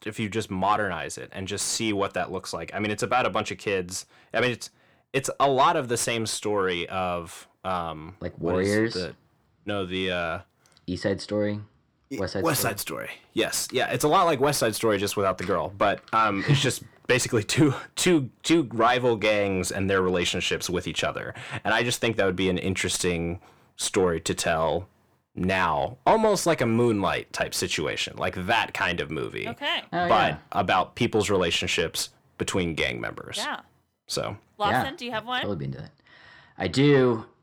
If you just modernize it and just see what that looks like, I mean, it's about a bunch of kids. I mean, it's it's a lot of the same story of um, like warriors. The, no, the uh, East Side Story, West Side West Story. West Side Story. Yes, yeah, it's a lot like West Side Story, just without the girl. But um, it's just basically two two two rival gangs and their relationships with each other. And I just think that would be an interesting story to tell. Now, almost like a moonlight type situation, like that kind of movie. Okay. Oh, but yeah. about people's relationships between gang members. Yeah. So Lawson, yeah. do you have one? I've totally been into that. I do,